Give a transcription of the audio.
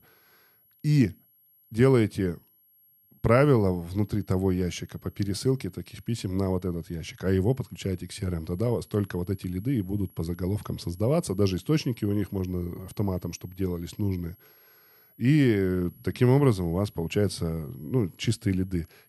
и делаете правила внутри того ящика по пересылке таких писем на вот этот ящик, а его подключаете к CRM. Тогда у вас только вот эти лиды и будут по заголовкам создаваться. Даже источники у них можно автоматом, чтобы делались нужные. И таким образом у вас получаются ну, чистые лиды.